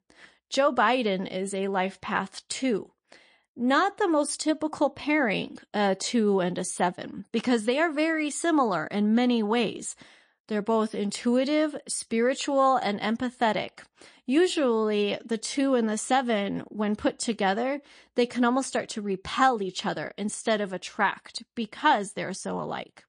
Joe Biden is a life path two. Not the most typical pairing, a two and a seven, because they are very similar in many ways. They're both intuitive, spiritual, and empathetic. Usually, the two and the seven, when put together, they can almost start to repel each other instead of attract because they're so alike.